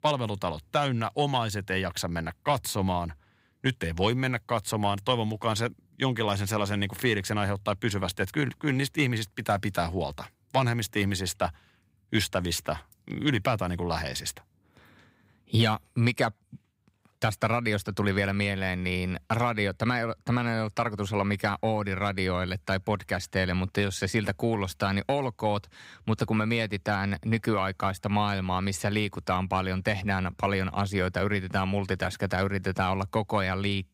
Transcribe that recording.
palvelutalot täynnä, omaiset ei jaksa mennä katsomaan, nyt ei voi mennä katsomaan. Toivon mukaan se jonkinlaisen sellaisen niin fiiliksen aiheuttaa pysyvästi, että kyllä, kyllä niistä ihmisistä pitää pitää huolta. Vanhemmista ihmisistä, ystävistä, ylipäätään niin kuin läheisistä. Ja mikä tästä radiosta tuli vielä mieleen, niin radio, tämä ei, tämän ei ole tarkoitus olla mikään oodi radioille tai podcasteille, mutta jos se siltä kuulostaa, niin olkoot, mutta kun me mietitään nykyaikaista maailmaa, missä liikutaan paljon, tehdään paljon asioita, yritetään multitaskata, yritetään olla koko ajan